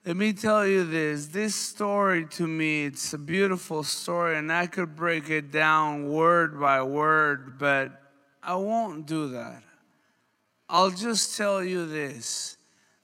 Let me tell you this this story to me, it's a beautiful story, and I could break it down word by word, but I won't do that. I'll just tell you this